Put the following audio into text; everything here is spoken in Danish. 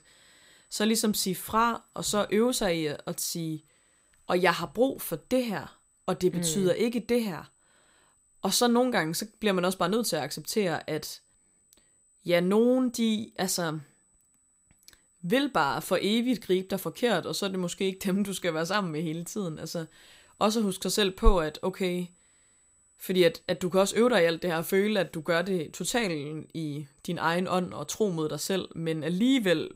så ligesom sige fra, og så øve sig i at, at sige, og jeg har brug for det her, og det betyder mm. ikke det her. Og så nogle gange, så bliver man også bare nødt til at acceptere, at ja, nogen de, altså vil bare for evigt gribe dig forkert, og så er det måske ikke dem, du skal være sammen med hele tiden. Altså, også huske sig selv på, at okay, fordi at, at du kan også øve dig i alt det her, og føle, at du gør det totalt i din egen ånd, og tro mod dig selv, men alligevel